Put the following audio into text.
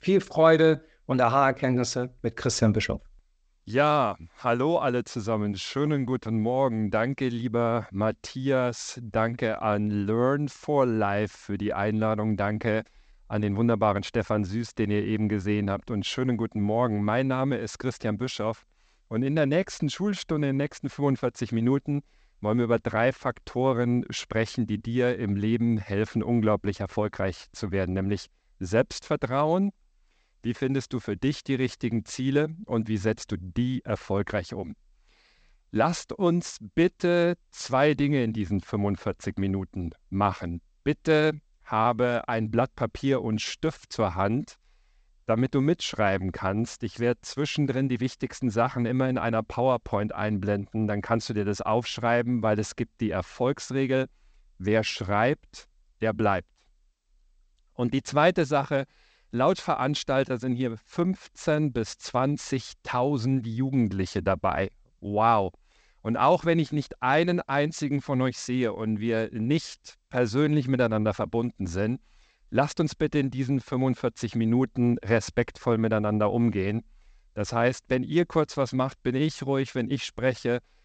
viel Freude! Und Aha, Erkenntnisse mit Christian Bischoff. Ja, hallo alle zusammen. Schönen guten Morgen. Danke, lieber Matthias. Danke an Learn for Life für die Einladung. Danke an den wunderbaren Stefan Süß, den ihr eben gesehen habt. Und schönen guten Morgen. Mein Name ist Christian Bischoff. Und in der nächsten Schulstunde, in den nächsten 45 Minuten, wollen wir über drei Faktoren sprechen, die dir im Leben helfen, unglaublich erfolgreich zu werden. Nämlich Selbstvertrauen. Wie findest du für dich die richtigen Ziele und wie setzt du die erfolgreich um? Lasst uns bitte zwei Dinge in diesen 45 Minuten machen. Bitte habe ein Blatt Papier und Stift zur Hand, damit du mitschreiben kannst. Ich werde zwischendrin die wichtigsten Sachen immer in einer PowerPoint einblenden. Dann kannst du dir das aufschreiben, weil es gibt die Erfolgsregel. Wer schreibt, der bleibt. Und die zweite Sache. Laut Veranstalter sind hier 15 bis 20.000 Jugendliche dabei. Wow. Und auch wenn ich nicht einen einzigen von euch sehe und wir nicht persönlich miteinander verbunden sind, lasst uns bitte in diesen 45 Minuten respektvoll miteinander umgehen. Das heißt, wenn ihr kurz was macht, bin ich ruhig, wenn ich spreche,